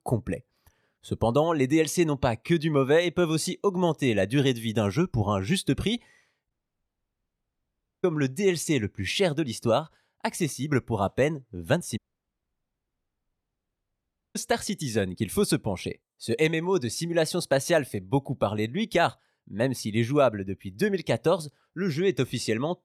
complet. Cependant, les DLC n'ont pas que du mauvais et peuvent aussi augmenter la durée de vie d'un jeu pour un juste prix, comme le DLC le plus cher de l'histoire, Accessible pour à peine 26 jeu Star Citizen qu'il faut se pencher. Ce MMO de simulation spatiale fait beaucoup parler de lui car, même s'il est jouable depuis 2014, le jeu est officiellement